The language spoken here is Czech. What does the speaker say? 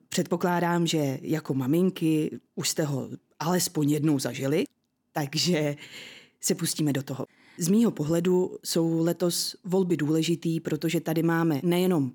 Předpokládám, že jako maminky už jste ho alespoň jednou zažili, takže se pustíme do toho. Z mýho pohledu jsou letos volby důležitý, protože tady máme nejenom